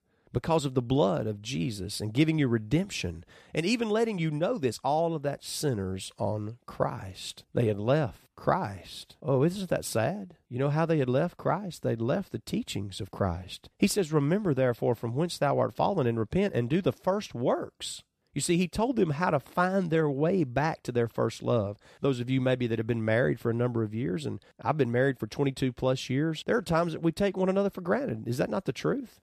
because of the blood of Jesus and giving you redemption and even letting you know this, all of that sinners on Christ. They had left Christ. Oh, isn't that sad? You know how they had left Christ? They'd left the teachings of Christ. He says, Remember therefore from whence thou art fallen and repent and do the first works. You see he told them how to find their way back to their first love. Those of you maybe that have been married for a number of years and I've been married for 22 plus years. There are times that we take one another for granted. Is that not the truth?